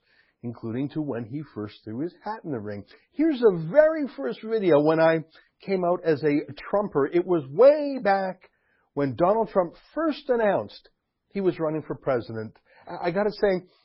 including to when he first threw his hat in the ring. Here's a very first video when I came out as a Trumper. It was way back when Donald Trump first announced he was running for president. I gotta say,